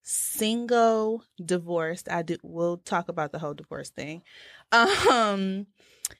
single, divorced. I do we'll talk about the whole divorce thing. Um,